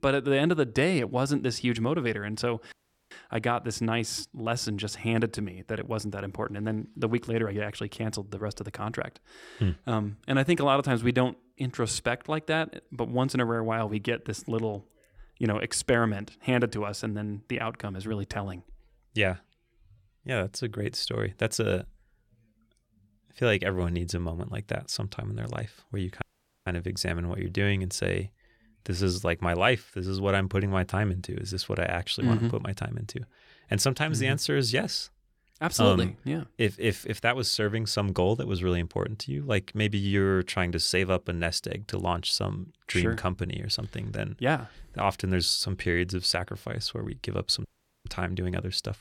But at the end of the day, it wasn't this huge motivator. And so I got this nice lesson just handed to me that it wasn't that important. And then the week later, I actually canceled the rest of the contract. Hmm. Um, and I think a lot of times we don't introspect like that. But once in a rare while, we get this little. You know, experiment handed to us, and then the outcome is really telling. Yeah. Yeah, that's a great story. That's a, I feel like everyone needs a moment like that sometime in their life where you kind of examine what you're doing and say, This is like my life. This is what I'm putting my time into. Is this what I actually want mm-hmm. to put my time into? And sometimes mm-hmm. the answer is yes. Absolutely, um, yeah. If if if that was serving some goal that was really important to you, like maybe you're trying to save up a nest egg to launch some dream sure. company or something, then yeah, often there's some periods of sacrifice where we give up some time doing other stuff